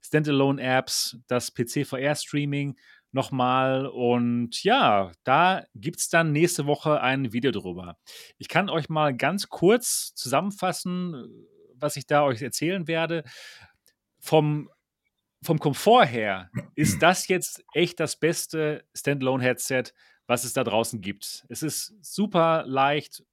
Standalone Apps, das PC-VR-Streaming nochmal und ja, da gibt es dann nächste Woche ein Video drüber. Ich kann euch mal ganz kurz zusammenfassen, was ich da euch erzählen werde. Vom, vom Komfort her ist das jetzt echt das beste Standalone-Headset, was es da draußen gibt. Es ist super leicht,